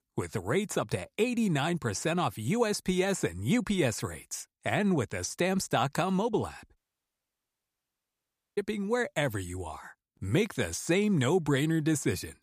With rates up to 89% off USPS and UPS rates. And with the Stamps.com mobile app, shipping wherever you are. Make the same no brainer decision